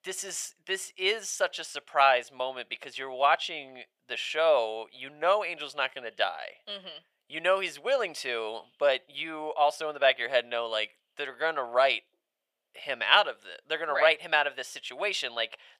this is this is such a surprise moment because you're watching the show, you know Angel's not gonna die, Mm -hmm. you know he's willing to, but you also in the back of your head know like they're gonna write. Him out of the, they're gonna right. write him out of this situation. Like